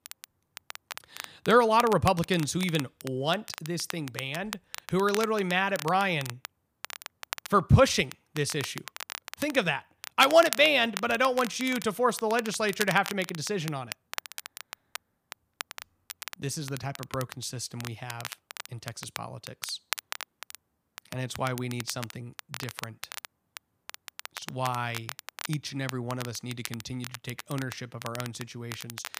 There are a lot of Republicans who even want this thing banned, who are literally mad at Brian for pushing this issue. Think of that. I want it banned, but I don't want you to force the legislature to have to make a decision on it. This is the type of broken system we have in Texas politics. And it's why we need something different. It's why each and every one of us need to continue to take ownership of our own situations